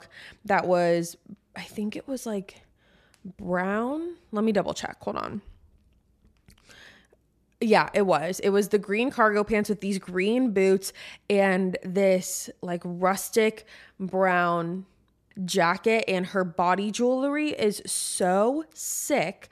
that was, I think it was like brown. Let me double check. Hold on. Yeah, it was. It was the green cargo pants with these green boots and this like rustic brown jacket and her body jewelry is so sick.